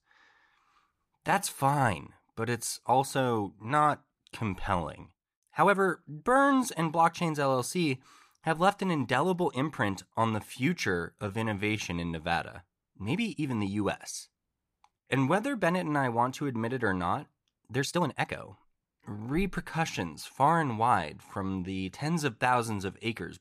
That's fine, but it's also not compelling. However, Burns and Blockchains LLC have left an indelible imprint on the future of innovation in Nevada, maybe even the US. And whether Bennett and I want to admit it or not, there's still an echo. Repercussions far and wide from the tens of thousands of acres